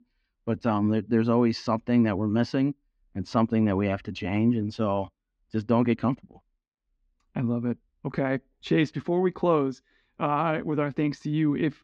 But um, there, there's always something that we're missing and something that we have to change. And so, just don't get comfortable. I love it. Okay, Chase. Before we close uh, with our thanks to you, if